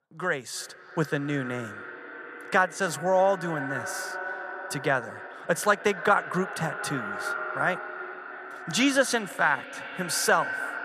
graced with a new name. God says, We're all doing this together. It's like they got group tattoos, right? Jesus, in fact, Himself